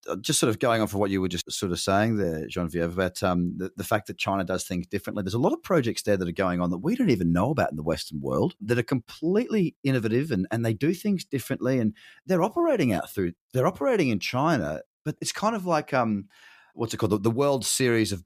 just sort of going off from of what you were just sort of saying there, Geneviève, about um, the, the fact that China does things differently. There's a lot of projects there that are going on that we don't even know about in the Western world that are completely innovative and, and they do things differently. And they're operating out through – they're operating in China, but it's kind of like um, – What's it called? The, the World Series of